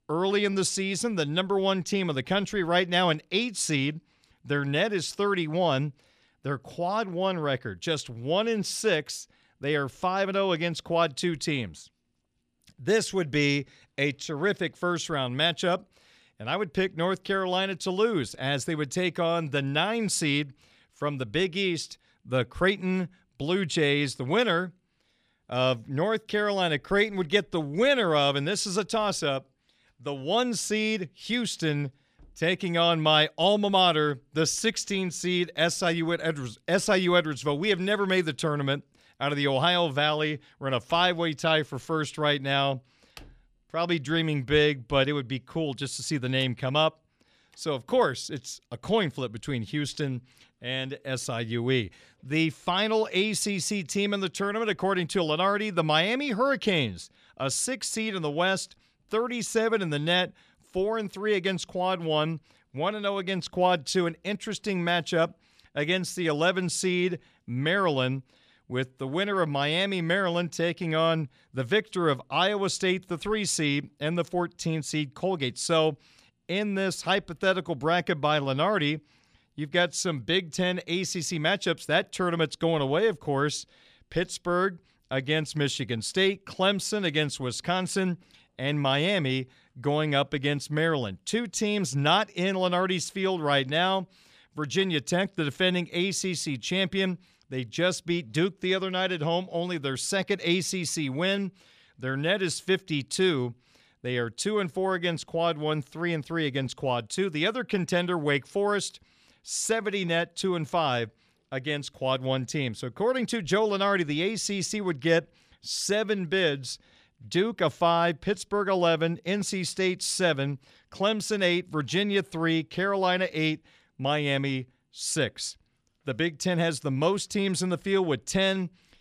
early in the season, the number one team of the country right now, an eight seed. Their net is 31. Their quad one record just one in six. They are five and zero oh against quad two teams. This would be a terrific first round matchup, and I would pick North Carolina to lose as they would take on the nine seed from the Big East, the Creighton Blue Jays, the winner of North Carolina. Creighton would get the winner of, and this is a toss up, the one seed Houston. Taking on my alma mater, the 16 seed SIU, Edwards, SIU Edwardsville. We have never made the tournament out of the Ohio Valley. We're in a five way tie for first right now. Probably dreaming big, but it would be cool just to see the name come up. So, of course, it's a coin flip between Houston and SIUE. The final ACC team in the tournament, according to Lenardi, the Miami Hurricanes, a six seed in the West, 37 in the net. Four and three against Quad One, one and zero oh against Quad Two. An interesting matchup against the 11 seed Maryland, with the winner of Miami Maryland taking on the victor of Iowa State, the three seed, and the 14 seed Colgate. So, in this hypothetical bracket by Lenardi, you've got some Big Ten, ACC matchups. That tournament's going away, of course. Pittsburgh against michigan state clemson against wisconsin and miami going up against maryland two teams not in lenardi's field right now virginia tech the defending acc champion they just beat duke the other night at home only their second acc win their net is 52 they are 2 and 4 against quad 1 3 and 3 against quad 2 the other contender wake forest 70 net 2 and 5 Against Quad One teams, so according to Joe Lunardi, the ACC would get seven bids: Duke a five, Pittsburgh eleven, NC State seven, Clemson eight, Virginia three, Carolina eight, Miami six. The Big Ten has the most teams in the field with ten,